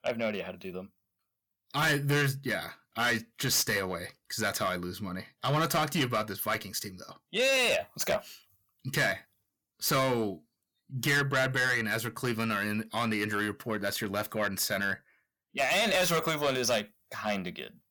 i have no idea how to do them i there's yeah I just stay away because that's how I lose money. I want to talk to you about this Vikings team, though. Yeah, yeah, yeah, let's go. Okay, so Garrett Bradbury and Ezra Cleveland are in on the injury report. That's your left guard and center. Yeah, and Ezra Cleveland is like kind of good.